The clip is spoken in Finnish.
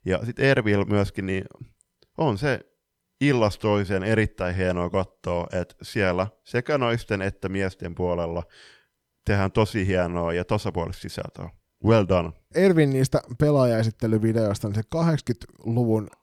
Ja sitten myöskin, niin on se illastoisen erittäin hienoa kattoo, että siellä sekä noisten että miesten puolella tehdään tosi hienoa ja tasapuolista sisältöä. Well done. Ervin niistä pelaajaisittelyvideoista, niin se 80-luvun